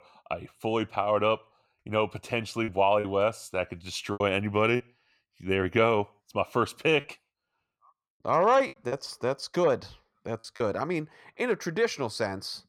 I fully powered up you know potentially wally west that could destroy anybody there we go it's my first pick all right that's that's good that's good i mean in a traditional sense